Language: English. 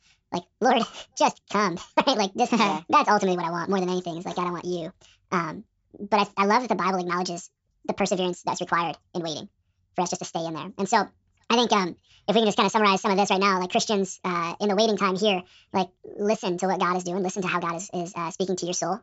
like Lord, just come. right. Like just that's ultimately what I want more than anything, is like, God, I want you. Um, but I I love that the Bible acknowledges the perseverance that's required in waiting. For us just to stay in there, and so I think um, if we can just kind of summarize some of this right now, like Christians uh, in the waiting time here, like listen to what God is doing, listen to how God is is uh, speaking to your soul.